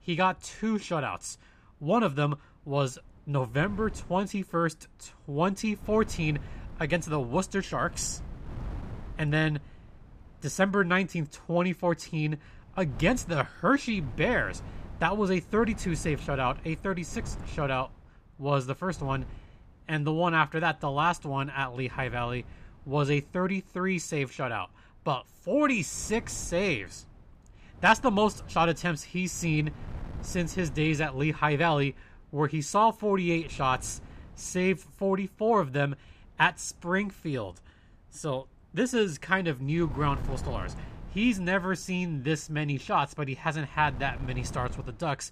he got 2 shutouts one of them was November 21st 2014 against the Worcester Sharks and then december 19th 2014 against the hershey bears that was a 32 save shutout a 36 shutout was the first one and the one after that the last one at lehigh valley was a 33 save shutout but 46 saves that's the most shot attempts he's seen since his days at lehigh valley where he saw 48 shots saved 44 of them at springfield so this is kind of new ground for Stolarz. He's never seen this many shots, but he hasn't had that many starts with the Ducks